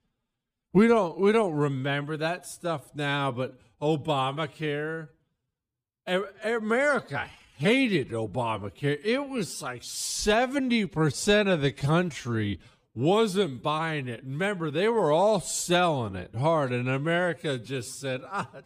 We don't, we don't remember that stuff now but obamacare america hated obamacare it was like 70% of the country wasn't buying it remember they were all selling it hard and america just said oh,